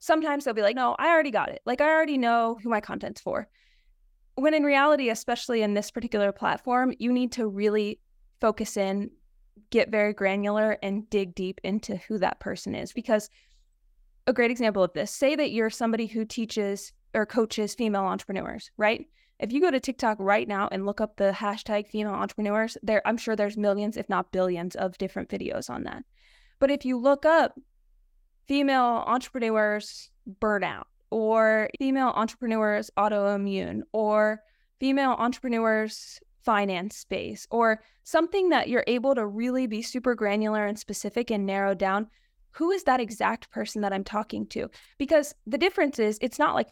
sometimes they'll be like, no, I already got it. Like, I already know who my content's for. When in reality especially in this particular platform you need to really focus in, get very granular and dig deep into who that person is because a great example of this, say that you're somebody who teaches or coaches female entrepreneurs, right? If you go to TikTok right now and look up the hashtag female entrepreneurs, there I'm sure there's millions if not billions of different videos on that. But if you look up female entrepreneurs burnout or female entrepreneurs, autoimmune, or female entrepreneurs, finance space, or something that you're able to really be super granular and specific and narrow down. Who is that exact person that I'm talking to? Because the difference is, it's not